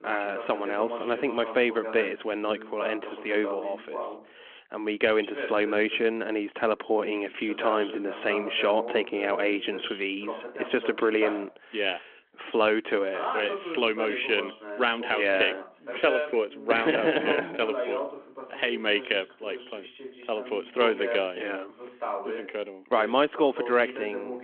uh, someone else. and i think my favourite bit is when nightcrawler enters the oval office. and we go into slow motion and he's teleporting a few times in the same shot taking out agents with ease. it's just a brilliant yeah. flow to it. where it's slow motion. Roundhouse yeah. kick. Teleports. Roundhouse kick. Teleport. Haymaker, like punch. Teleports. Throws a guy. Yeah. You know? Just incredible. Right. My score for directing,